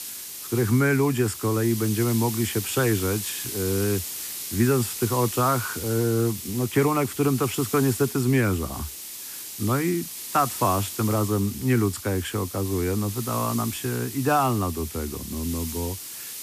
w których my ludzie z kolei będziemy mogli się przejrzeć. E, widząc w tych oczach no, kierunek, w którym to wszystko niestety zmierza. No i ta twarz, tym razem nieludzka jak się okazuje, no, wydała nam się idealna do tego, no, no bo